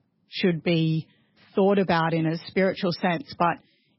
should be thought about in a spiritual sense, but